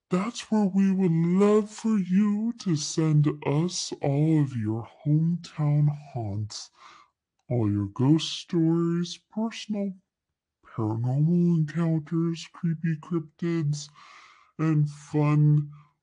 That's where we would love for you to send us all of your hometown haunts, all your ghost stories, personal paranormal encounters, creepy cryptids, and fun,